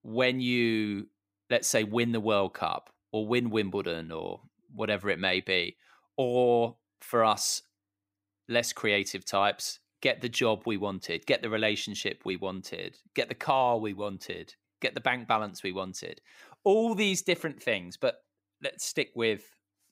when you, let's say, win the World Cup or win Wimbledon or whatever it may be, or for us less creative types, get the job we wanted, get the relationship we wanted, get the car we wanted, get the bank balance we wanted, all these different things. But let's stick with.